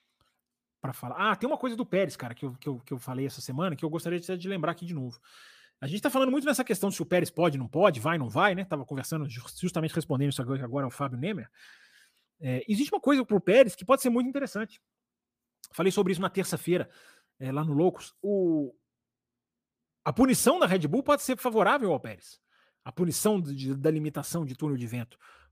falar, ah, tem uma coisa do Pérez, cara, que eu, que eu, que eu falei essa semana, que eu gostaria de, de lembrar aqui de novo, a gente tá falando muito nessa questão de se o Pérez pode, não pode, vai, não vai, né, tava conversando, justamente respondendo isso agora o Fábio Nemer, é, existe uma coisa pro Pérez que pode ser muito interessante falei sobre isso na terça-feira é, lá no Loucos o... a punição da Red Bull pode ser favorável ao Pérez a punição de, de, da limitação de túnel de vento